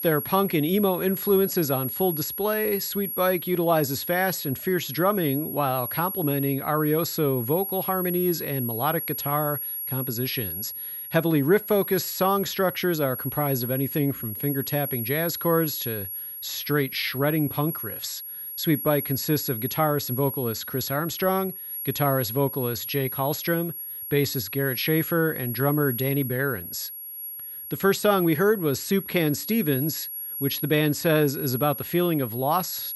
their punk and emo influences on full display, Sweetbike utilizes fast and fierce drumming while complementing arioso vocal harmonies and melodic guitar compositions. Heavily riff focused song structures are comprised of anything from finger tapping jazz chords to straight shredding punk riffs. Sweet Bike consists of guitarist and vocalist Chris Armstrong, guitarist vocalist Jake Hallstrom, bassist Garrett Schaefer, and drummer Danny Barrons. The first song we heard was "Soup Can Stevens," which the band says is about the feeling of loss